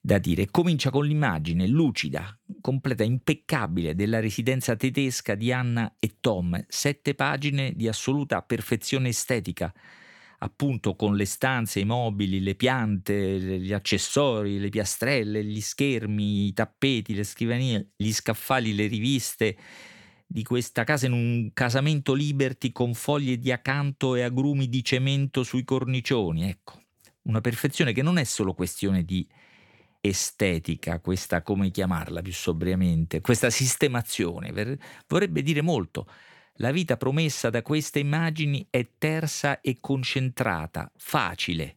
da dire. Comincia con l'immagine lucida, completa, impeccabile della residenza tedesca di Anna e Tom, sette pagine di assoluta perfezione estetica. Appunto con le stanze, i mobili, le piante, gli accessori, le piastrelle, gli schermi, i tappeti, le scrivanie, gli scaffali, le riviste di questa casa in un casamento liberty con foglie di accanto e agrumi di cemento sui cornicioni. Ecco, una perfezione che non è solo questione di estetica. Questa come chiamarla più sobriamente, questa sistemazione Ver- vorrebbe dire molto. La vita promessa da queste immagini è tersa e concentrata, facile.